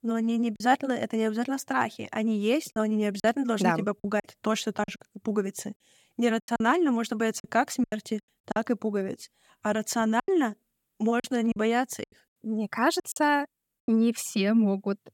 но они не обязательно, это не обязательно страхи. Они есть, но они не обязательно должны да. тебя пугать точно так же, как и пуговицы. Нерационально можно бояться как смерти, так и пуговиц. А рационально можно не бояться их. Мне кажется, не все могут